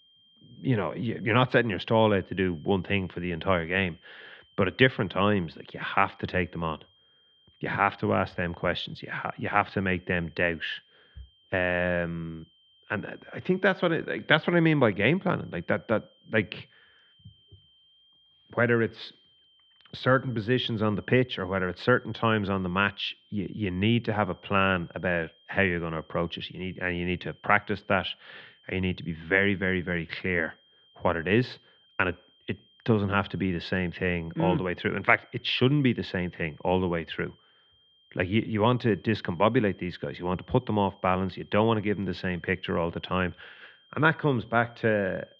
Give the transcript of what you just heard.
you, you know, you're not setting your stall out to do one thing for the entire game, but at different times, like you have to take them on, you have to ask them questions, you ha- you have to make them doubt. Um, and I think that's what it like, that's what I mean by game planning, like that that like. Whether it's certain positions on the pitch or whether it's certain times on the match, you, you need to have a plan about how you're going to approach it. You need and you need to practice that and you need to be very, very, very clear what it is. And it it doesn't have to be the same thing all mm. the way through. In fact, it shouldn't be the same thing all the way through. Like you, you want to discombobulate these guys. You want to put them off balance. You don't want to give them the same picture all the time. And that comes back to